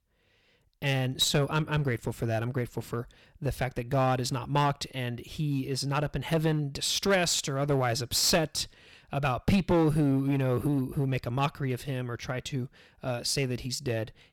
and so I'm, I'm grateful for that i'm grateful for the fact that god is not mocked and he is not up in heaven distressed or otherwise upset about people who you know who, who make a mockery of him or try to uh, say that he's dead